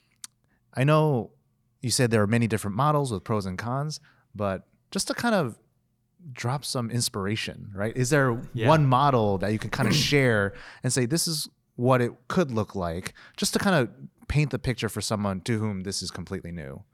I know you said there are many different models with pros and cons, but just to kind of drop some inspiration, right? Is there yeah. one yeah. model that you can kind of share and say, this is what it could look like, just to kind of Paint the picture for someone to whom this is completely new.